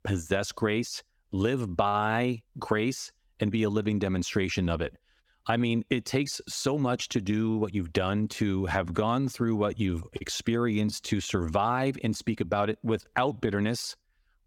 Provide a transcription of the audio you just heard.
possess grace, live by grace, and be a living demonstration of it. I mean, it takes so much to do what you've done, to have gone through what you've experienced, to survive and speak about it without bitterness,